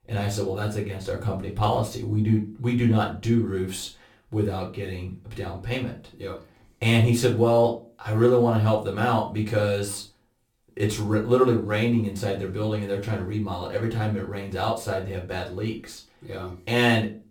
and i said well that's against our company policy we do we do not do roofs without getting a down payment yep and he said well i really want to help them out because it's re- literally raining inside their building and they're trying to remodel it. every time it rains outside they have bad leaks yeah and